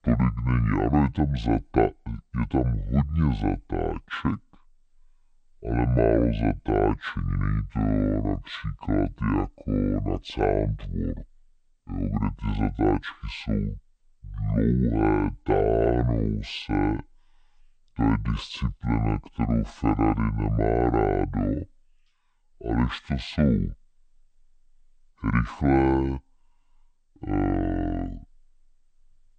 tolik není. Ano, je tam, zata- je tam hodně zatáček, ale málo zatáčení. Není to například jako na Cantworth. Kdy ty zatáčky jsou dlouhé, táhnou se, to je disciplina, kterou Ferrari nemá rádo, ale když to jsou rychlé,